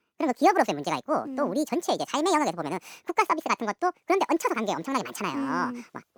그런 거 기업으로서의 문제가 있고 음. 또 우리 전체 이제 삶의 영역에서 보면 은 국가서비스 같은 것도 그런데 얹혀서 간게 엄청나게 많잖아요. 음. 뭐